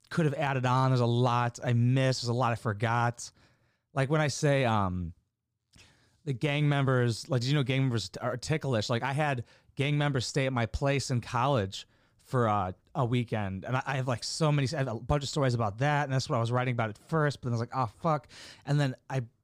could have added on. There's a lot I missed. There's a lot I forgot. Like when I say, um, the gang members, like, did you know, gang members are ticklish. Like I had gang members stay at my place in college for, uh, a Weekend, and I have like so many, I a bunch of stories about that, and that's what I was writing about at first. But then I was like, Oh, fuck. and then I